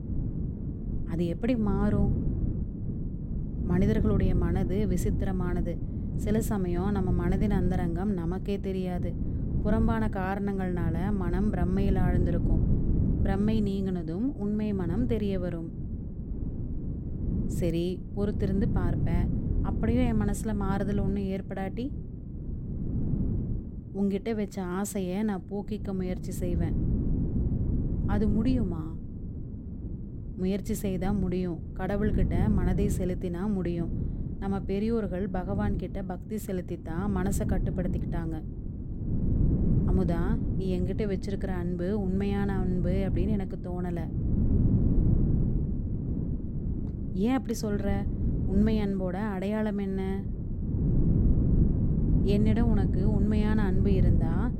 அது எப்படி மாறும் மனிதர்களுடைய மனது விசித்திரமானது சில சமயம் நம்ம மனதின் அந்தரங்கம் நமக்கே தெரியாது புறம்பான காரணங்கள்னால மனம் பிரம்மையில் ஆழ்ந்திருக்கும் பிரம்மை நீங்கினதும் உண்மை மனம் தெரிய வரும் சரி இருந்து பார்ப்பேன் அப்படியும் என் மனசில் மாறுதல் ஒன்று ஏற்படாட்டி உங்கிட்ட வச்ச ஆசையை நான் போக்கிக்க முயற்சி செய்வேன் அது முடியுமா முயற்சி செய்தால் முடியும் கடவுள்கிட்ட மனதை செலுத்தினா முடியும் நம்ம பெரியோர்கள் பகவான்கிட்ட பக்தி செலுத்தி தான் மனசை கட்டுப்படுத்திக்கிட்டாங்க அமுதா நீ எங்கிட்ட வச்சிருக்கிற அன்பு உண்மையான அன்பு அப்படின்னு எனக்கு தோணலை ஏன் அப்படி சொல்கிற உண்மை அன்போட அடையாளம் என்ன என்னிடம் உனக்கு உண்மையான அன்பு இருந்தால்